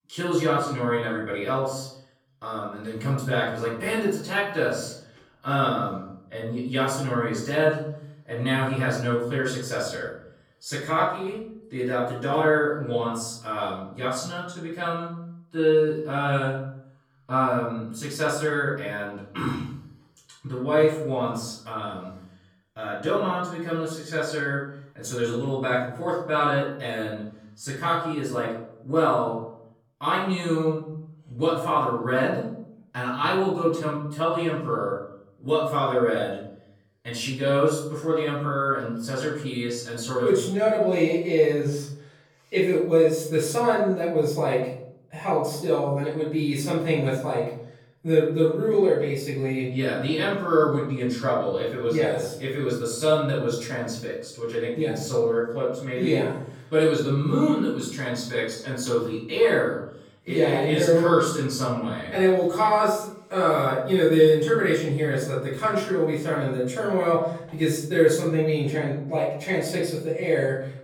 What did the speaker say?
kills Yasunori and everybody else, um, and then comes back and is like, Bandits attacked us! Um, and y- Yasunori is dead, and now he has no clear successor. Sakaki, the adopted daughter, wants um, Yasuna to become the uh, um, successor, and the wife wants um, uh, Doman to become the successor. And so there's a little back and forth about it. And Sakaki is like, well, I knew what father read and I will go t- tell the emperor what father read. And she goes before the emperor and says her piece and sort of. Which notably is if it was the son that was like held still, then it would be something with like. The, the ruler basically yeah the emperor would be in trouble if it was yes. a, if it was the sun that was transfixed which i think means yes. solar eclipse maybe yeah. but it was the moon that was transfixed and so the air yeah, is there, cursed in some way and it will cause uh, you know the interpretation here is that the country will be thrown in the turmoil because there's something being trans like transfix with the air,